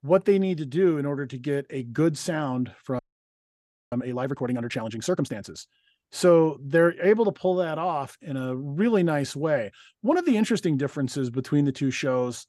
what they need to do in order to get a good sound from a live recording under challenging circumstances so they're able to pull that off in a really nice way one of the interesting differences between the two shows